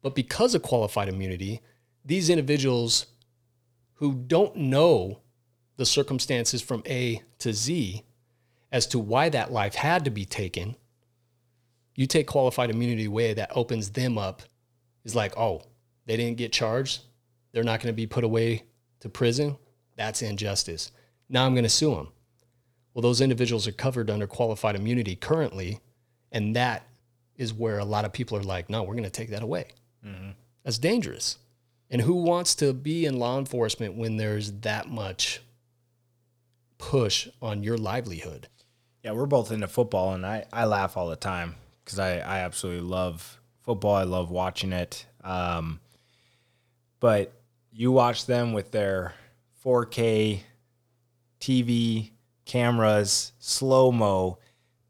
but because of qualified immunity, these individuals who don't know the circumstances from a to z as to why that life had to be taken you take qualified immunity away that opens them up is like oh they didn't get charged they're not going to be put away to prison that's injustice now i'm going to sue them well those individuals are covered under qualified immunity currently and that is where a lot of people are like no we're going to take that away mm-hmm. that's dangerous and who wants to be in law enforcement when there's that much push on your livelihood yeah we're both into football and i, I laugh all the time because I, I absolutely love football i love watching it um, but you watch them with their 4k tv cameras slow mo